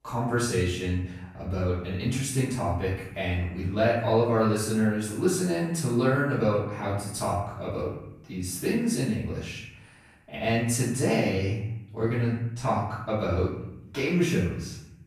conversation about an interesting topic, and we let all of our listeners listen in to learn about how to talk about these things in English. And today we're gonna talk about game shows.